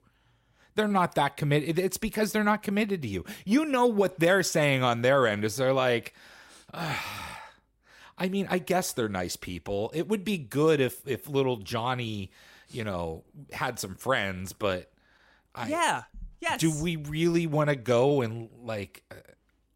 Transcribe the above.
they're not that committed. It's because they're not committed to you. You know what they're saying on their end is they're like. Uh, I mean, I guess they're nice people. It would be good if, if little Johnny, you know, had some friends. But I, yeah, yes. Do we really want to go and like?